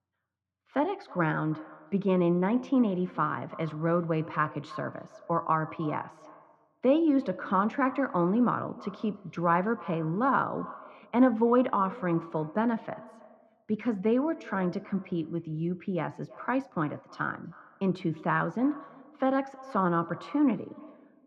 FedEx Ground began in 1985 as Roadway Package Service, or RPS. They used a contractor only model to keep driver pay low and avoid offering full benefits because they were trying to compete with UPS's price point at the time. In 2000, FedEx saw an opportunity,